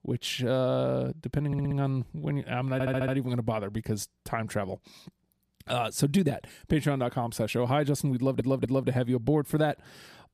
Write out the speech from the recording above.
which, uh, depending on when, you, I'm not even going to bother because time travel. Uh, so, do that. Patreon.com/slash show. Hi, Justin. We'd love to have you aboard for that.